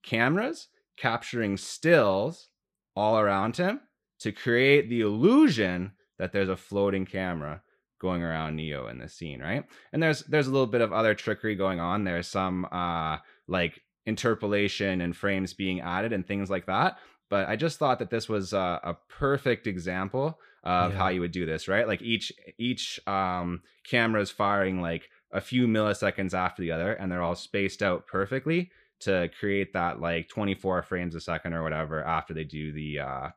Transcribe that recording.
cameras capturing stills. All around him to create the illusion that there's a floating camera going around Neo in the scene, right? And there's there's a little bit of other trickery going on. There's some uh, like interpolation and frames being added and things like that. But I just thought that this was a, a perfect example of yeah. how you would do this, right? Like each each um, camera is firing like a few milliseconds after the other, and they're all spaced out perfectly to create that like 24 frames a second or whatever after they do the, uh,